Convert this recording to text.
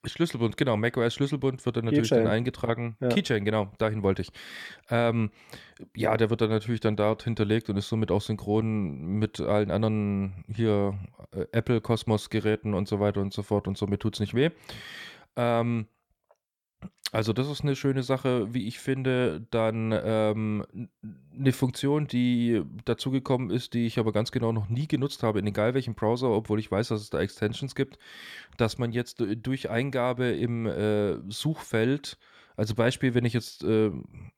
Schlüsselbund, genau, macOS-Schlüsselbund wird dann natürlich Keychain. Dann eingetragen. Ja. Keychain, genau, dahin wollte ich. Ähm, ja, der wird dann natürlich dann dort hinterlegt und ist somit auch synchron mit allen anderen hier äh, Apple-Kosmos-Geräten und so weiter und so fort und somit tut es nicht weh. Ähm. Also das ist eine schöne Sache, wie ich finde, dann ähm, eine Funktion, die dazugekommen ist, die ich aber ganz genau noch nie genutzt habe, in egal welchem Browser, obwohl ich weiß, dass es da Extensions gibt, dass man jetzt durch Eingabe im äh, Suchfeld, also Beispiel, wenn ich jetzt